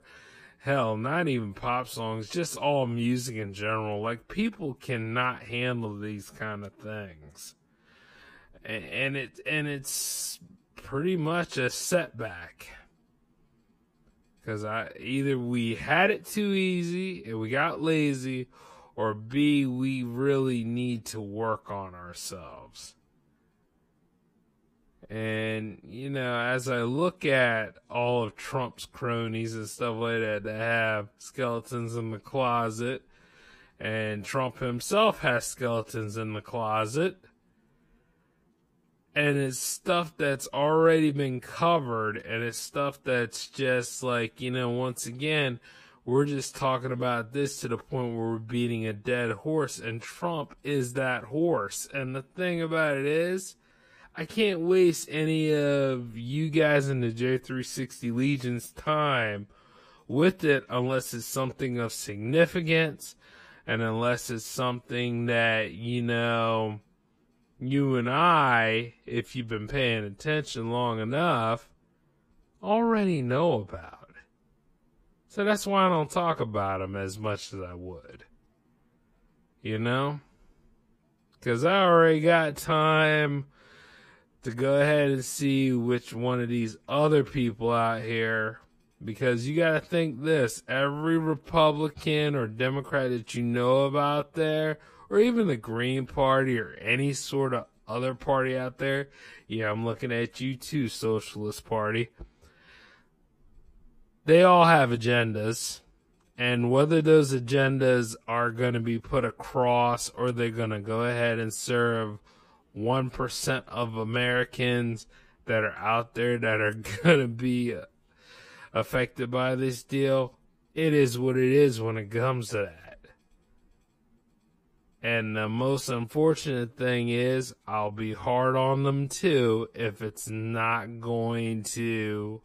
hell, not even pop songs, just all music in general. Like people cannot handle these kind of things. And, it, and it's pretty much a setback. Because either we had it too easy and we got lazy, or B, we really need to work on ourselves. And you know, as I look at all of Trump's cronies and stuff like that that have skeletons in the closet, and Trump himself has skeletons in the closet, and it's stuff that's already been covered and it's stuff that's just like, you know, once again, we're just talking about this to the point where we're beating a dead horse and Trump is that horse. And the thing about it is, I can't waste any of you guys in the J360 legions' time with it unless it's something of significance and unless it's something that, you know, you and I, if you've been paying attention long enough, already know about. So that's why I don't talk about them as much as I would. You know? Because I already got time to go ahead and see which one of these other people out here, because you got to think this every Republican or Democrat that you know about there, or even the Green Party or any sort of other party out there, yeah, I'm looking at you too, Socialist Party, they all have agendas. And whether those agendas are going to be put across or they're going to go ahead and serve. 1% of Americans that are out there that are going to be affected by this deal. It is what it is when it comes to that. And the most unfortunate thing is, I'll be hard on them too if it's not going to